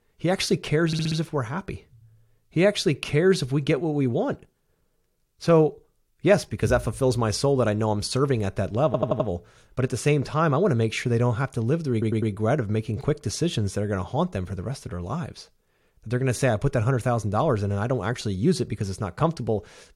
he actually cares if we're happy he actually cares if we get what we want so yes because that fulfills my soul that i know i'm serving at that level but at the same time i want to make sure they don't have to live the regret of making quick decisions that are going to haunt them for the rest of their lives they're gonna say I put that hundred thousand dollars in and I don't actually use it because it's not comfortable.